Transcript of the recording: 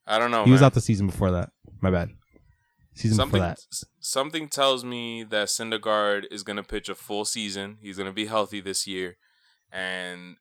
I don't know. He was out the season before that. My bad. Season before that. Something tells me that Syndergaard is gonna pitch a full season. He's gonna be healthy this year, and